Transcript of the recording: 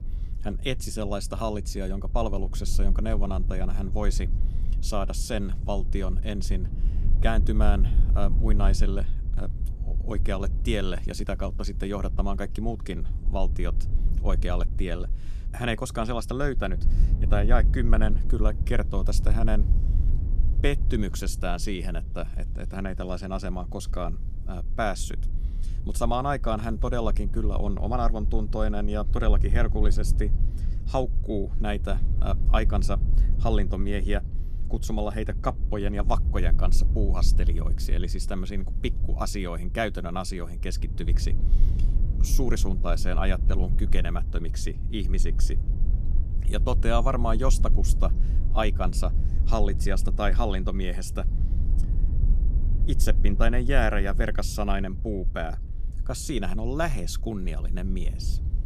Hän etsi sellaista hallitsijaa, jonka palveluksessa, jonka neuvonantajana hän voisi saada sen valtion ensin kääntymään äh, muinaiselle äh, – Oikealle tielle ja sitä kautta sitten johdattamaan kaikki muutkin valtiot oikealle tielle. Hän ei koskaan sellaista löytänyt ja tämä Jae 10 kyllä kertoo tästä hänen pettymyksestään siihen, että, että, että hän ei tällaiseen asemaan koskaan ä, päässyt. Mutta samaan aikaan hän todellakin kyllä on oman arvon ja todellakin herkullisesti haukkuu näitä ä, aikansa hallintomiehiä kutsumalla heitä kappojen ja vakkojen kanssa puuhastelijoiksi, eli siis tämmöisiin niin kuin pikkuasioihin, käytännön asioihin keskittyviksi suurisuuntaiseen ajatteluun kykenemättömiksi ihmisiksi. Ja toteaa varmaan jostakusta aikansa hallitsijasta tai hallintomiehestä itsepintainen jäärä ja verkassanainen puupää. Kas siinähän on lähes kunniallinen mies.